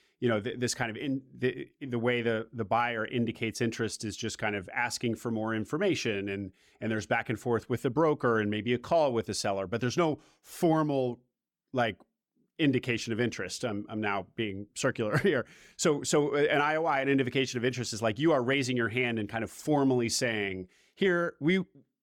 you know th- this kind of in the, the way the the buyer indicates interest is just kind of asking for more information and and there's back and forth with the broker and maybe a call with the seller but there's no formal like Indication of interest. I'm, I'm now being circular here. So so an IOI, an indication of interest, is like you are raising your hand and kind of formally saying, "Here we